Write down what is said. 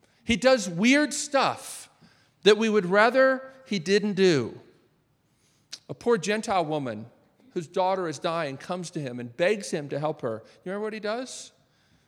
He does weird stuff that we would rather he didn't do. A poor Gentile woman. Whose daughter is dying comes to him and begs him to help her. You remember what he does?